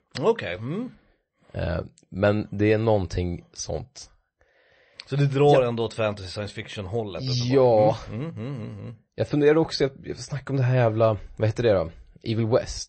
Okej. Okay. Mm. Men det är någonting sånt. Så det drar ändå åt fantasy-science fiction-hållet? Ja. Jag funderar också, jag snack om det här jävla, vad heter det då, Evil